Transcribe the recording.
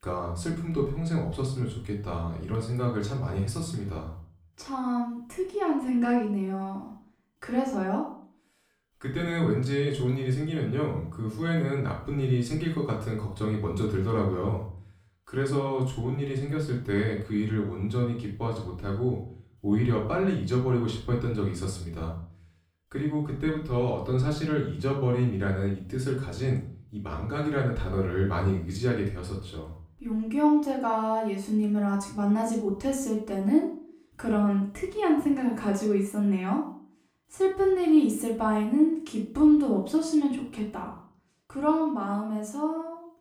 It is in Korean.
슬픔도 평생 없었으면 좋겠다. 이런 생각을 참 많이 했었습니다. 참 특이한 생각이네요. 그래서요? 그때는 왠지 좋은 일이 생기면요. 그 후에는 나쁜 일이 생길 것 같은 걱정이 먼저 들더라고요. 그래서 좋은 일이 생겼을 때그 일을 온전히 기뻐하지 못하고 오히려 빨리 잊어버리고 싶어 했던 적이 있었습니다. 그리고 그때부터 어떤 사실을 잊어버림이라는 이 뜻을 가진 이 망각이라는 단어를 많이 의지하게 되었었죠. 용기 형제가 예수님을 아직 만나지 못했을 때는 그런 특이한 생각을 가지고 있었네요. 슬픈 일이 있을 바에는 기쁨도 없었으면 좋겠다. 그런 마음에서